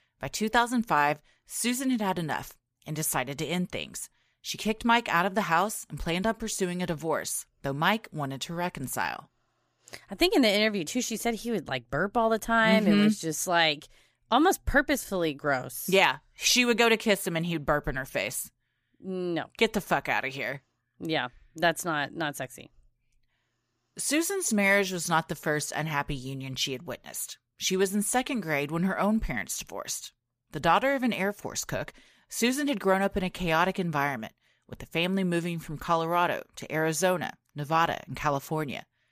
By 2005, Susan had had enough and decided to end things. She kicked Mike out of the house and planned on pursuing a divorce, though Mike wanted to reconcile i think in the interview too she said he would like burp all the time mm-hmm. it was just like almost purposefully gross yeah she would go to kiss him and he'd burp in her face no get the fuck out of here yeah that's not not sexy susan's marriage was not the first unhappy union she had witnessed she was in second grade when her own parents divorced the daughter of an air force cook susan had grown up in a chaotic environment with the family moving from colorado to arizona nevada and california